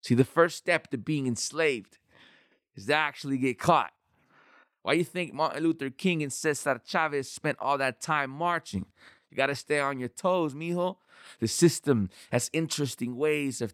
See, the first step to being enslaved is to actually get caught. Why do you think Martin Luther King and Cesar Chavez spent all that time marching? You gotta stay on your toes, mijo. The system has interesting ways of